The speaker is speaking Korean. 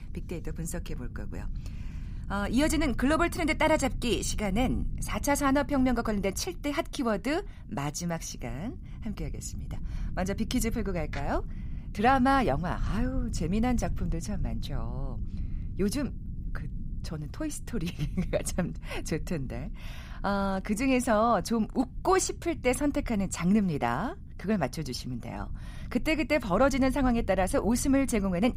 빅데이터 분석해볼 거고요. 어, 이어지는 글로벌 트렌드 따라잡기 시간은 (4차) 산업혁명과 관련된 (7대) 핫키워드 마지막 시간 함께하겠습니다. 먼저 빅키즈 풀고 갈까요? 드라마 영화 아유 재미난 작품들 참 많죠. 요즘 저는 토이스토리가 참 좋던데. 아, 그 중에서 좀 웃고 싶을 때 선택하는 장르입니다. 그걸 맞춰주시면 돼요. 그때그때 그때 벌어지는 상황에 따라서 웃음을 제공하는